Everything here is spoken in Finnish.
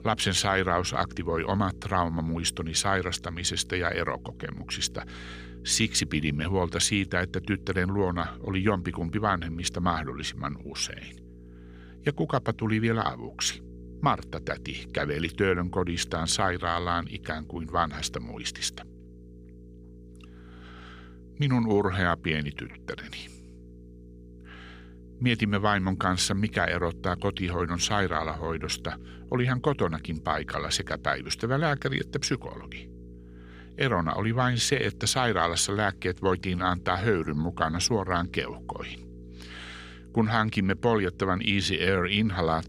Lapsen sairaus aktivoi omat traumamuistoni sairastamisesta ja erokokemuksista. Siksi pidimme huolta siitä, että tyttären luona oli jompikumpi vanhemmista mahdollisimman usein. Ja kukapa tuli vielä avuksi? Martta täti käveli töölön kodistaan sairaalaan ikään kuin vanhasta muistista. Minun urhea pieni tyttäreni. Mietimme vaimon kanssa, mikä erottaa kotihoidon sairaalahoidosta. Oli hän kotonakin paikalla sekä päivystävä lääkäri että psykologi. Erona oli vain se, että sairaalassa lääkkeet voitiin antaa höyryn mukana suoraan keuhkoihin. Kun hankimme poljettavan Easy Air